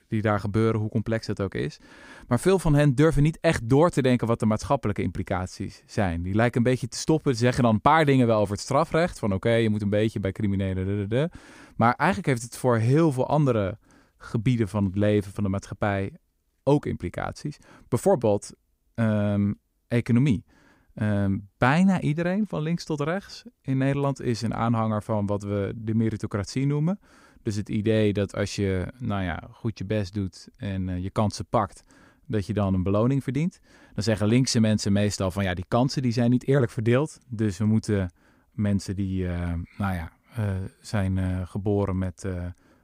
Die daar gebeuren, hoe complex het ook is. Maar veel van hen durven niet echt door te denken. wat de maatschappelijke implicaties zijn. Die lijken een beetje te stoppen. zeggen dan een paar dingen wel over het strafrecht. Van oké, okay, je moet een beetje bij criminelen. De, de, de. Maar eigenlijk heeft het voor heel veel andere gebieden. van het leven, van de maatschappij. ook implicaties. Bijvoorbeeld um, economie. Um, bijna iedereen, van links tot rechts. in Nederland. is een aanhanger van wat we de meritocratie noemen dus het idee dat als je nou ja goed je best doet en uh, je kansen pakt dat je dan een beloning verdient, dan zeggen linkse mensen meestal van ja die kansen die zijn niet eerlijk verdeeld, dus we moeten mensen die uh, nou ja uh, zijn uh, geboren met